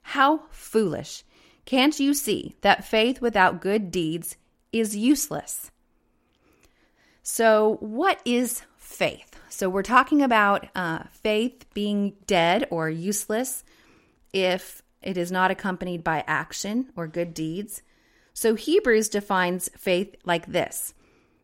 How foolish. Can't you see that faith without good deeds is useless? So, what is faith? So, we're talking about uh, faith being dead or useless if it is not accompanied by action or good deeds. So, Hebrews defines faith like this.